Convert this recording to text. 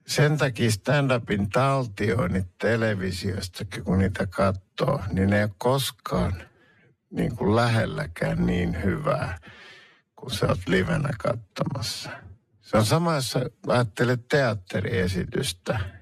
Sen takia stand-upin taltioinnit televisioistakin, kun niitä katsoo, niin ne ei ole koskaan niin kuin lähelläkään niin hyvää, kun sä oot livenä katsomassa. Se on sama, jos ajattelet teatteriesitystä,